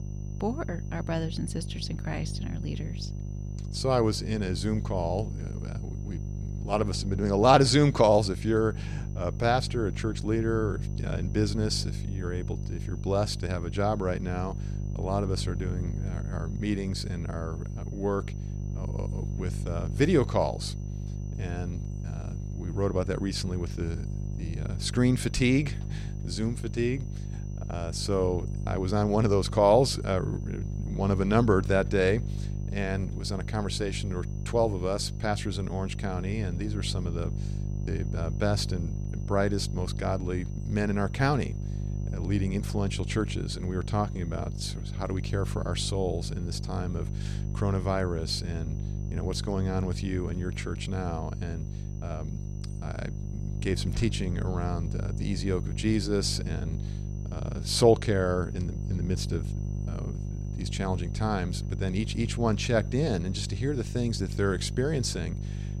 for our brothers and sisters in Christ and our leaders. So I was in a Zoom call. We, a lot of us have been doing a lot of Zoom calls. If you're a pastor, a church leader, or if, uh, in business, if you're able, to, if you're blessed to have a job right now, a lot of us are doing our, our meetings and our work uh, with uh, video calls. And uh, we wrote about that recently with the, the uh, screen fatigue, Zoom fatigue. Uh, so I was on one of those calls, uh, one of a number that day and was on a conversation or 12 of us pastors in Orange County and these are some of the the uh, best and brightest most godly men in our county uh, leading influential churches and we were talking about sort of how do we care for our souls in this time of coronavirus and you know what's going on with you and your church now and um, I gave some teaching around uh, the easy yoke of Jesus and uh, soul care in the in the midst of uh, these challenging times but then each each one checked in and just to hear the things that they're experiencing